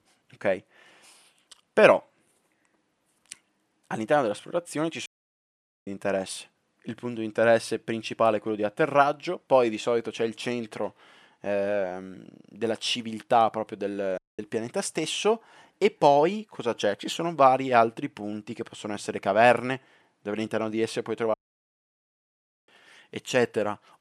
Ok, però all'interno dell'esplorazione ci sono di interesse. Il punto di interesse principale è quello di atterraggio. Poi di solito c'è il centro eh, della civiltà, proprio del, del pianeta stesso. E poi, cosa c'è? Ci sono vari altri punti che possono essere caverne, dove all'interno di esse puoi trovare eccetera,